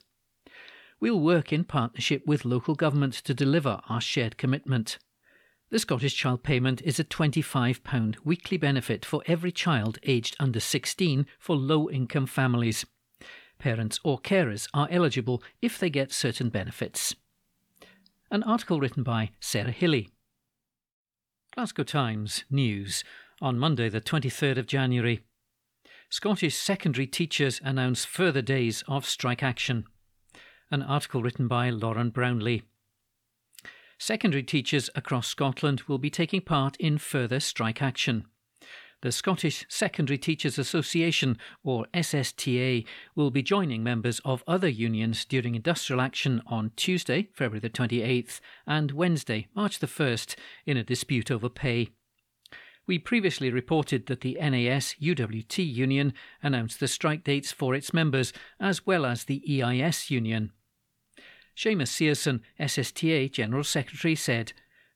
We'll work in partnership with local government to deliver our shared commitment. The Scottish child payment is a 25 pound weekly benefit for every child aged under 16 for low income families. Parents or carers are eligible if they get certain benefits. An article written by Sarah Hilly. Glasgow Times news on Monday the 23rd of January. Scottish secondary teachers announce further days of strike action. An article written by Lauren Brownlee. Secondary teachers across Scotland will be taking part in further strike action. The Scottish Secondary Teachers Association, or SSTA, will be joining members of other unions during industrial action on Tuesday, February the 28th, and Wednesday, March the 1st, in a dispute over pay. We previously reported that the NAS UWT union announced the strike dates for its members, as well as the EIS union. Seamus Searson, SSTA General Secretary, said